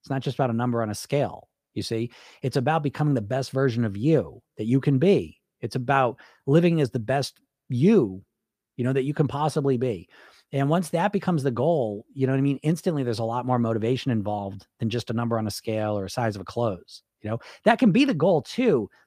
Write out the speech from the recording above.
not just about a number on a scale, you see. It's about becoming the best version of you that you can be. It's about living as the best you, you know that you can possibly be. And once that becomes the goal, you know what I mean? Instantly there's a lot more motivation involved than just a number on a scale or a size of a clothes, you know? That can be the goal too,